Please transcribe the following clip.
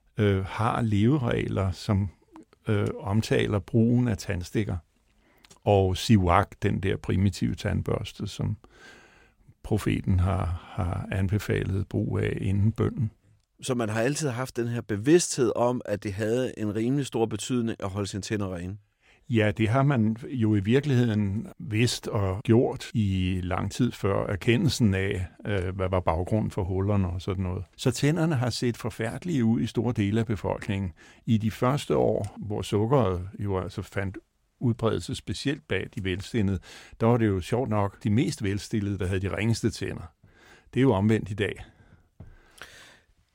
øh, har leveregler, som øh, omtaler brugen af tandstikker og Siwak, den der primitive tandbørste, som profeten har, har anbefalet brug af inden bønden. Så man har altid haft den her bevidsthed om, at det havde en rimelig stor betydning at holde sin tænder rene? Ja, det har man jo i virkeligheden vidst og gjort i lang tid før erkendelsen af, hvad var baggrunden for hullerne og sådan noget. Så tænderne har set forfærdelige ud i store dele af befolkningen. I de første år, hvor sukkeret jo altså fandt udbredelse, specielt bag de velstillede, der var det jo sjovt nok de mest velstillede, der havde de ringeste tænder. Det er jo omvendt i dag.